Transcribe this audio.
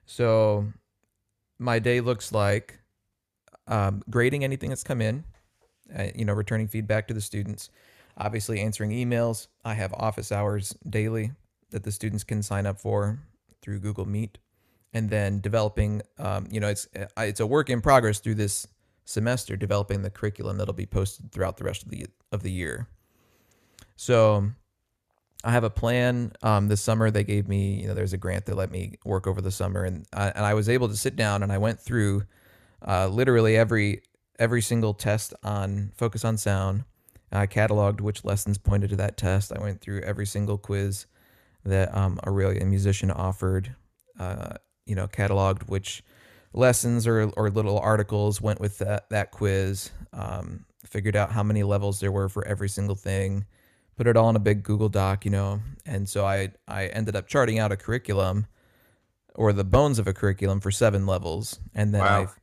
So my day looks like um, grading anything that's come in. Uh, you know, returning feedback to the students, obviously answering emails. I have office hours daily that the students can sign up for through Google Meet, and then developing. um, You know, it's it's a work in progress through this semester, developing the curriculum that'll be posted throughout the rest of the of the year. So, I have a plan. Um, This summer, they gave me you know there's a grant that let me work over the summer, and I, and I was able to sit down and I went through, uh, literally every every single test on focus on sound. I cataloged which lessons pointed to that test. I went through every single quiz that um Aurelia really, musician offered. Uh, you know, cataloged which lessons or or little articles went with that that quiz. Um, figured out how many levels there were for every single thing. Put it all in a big Google Doc, you know, and so I I ended up charting out a curriculum or the bones of a curriculum for seven levels. And then wow. I